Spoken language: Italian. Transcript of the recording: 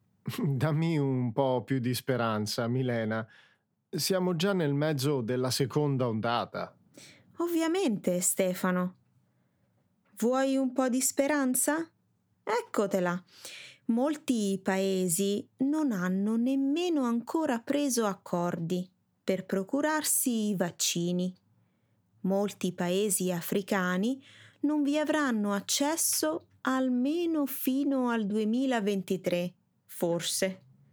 Dammi un po' più di speranza, Milena. Siamo già nel mezzo della seconda ondata. Ovviamente, Stefano. Vuoi un po' di speranza? Eccotela. Molti paesi non hanno nemmeno ancora preso accordi per procurarsi i vaccini. Molti paesi africani non vi avranno accesso almeno fino al 2023, forse.